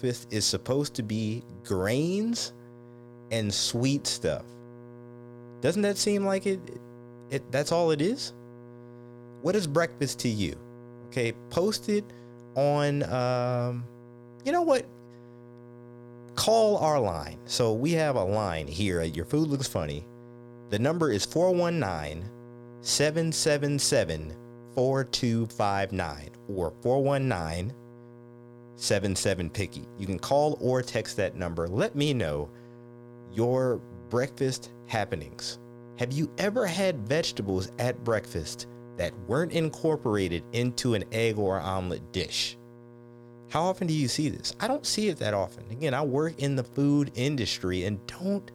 is supposed to be grains and sweet stuff. Doesn't that seem like it, it? It That's all it is? What is breakfast to you? Okay, post it on, um, you know what? Call our line. So we have a line here. Your food looks funny. The number is 419 777 4259 or 419 77PICKY. You can call or text that number. Let me know your breakfast. Happenings. Have you ever had vegetables at breakfast that weren't incorporated into an egg or omelet dish? How often do you see this? I don't see it that often. Again, I work in the food industry and don't